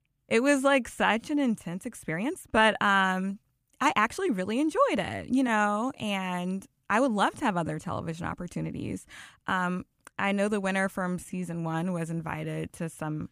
it was like such an intense experience but um i actually really enjoyed it you know and i would love to have other television opportunities um i know the winner from season 1 was invited to some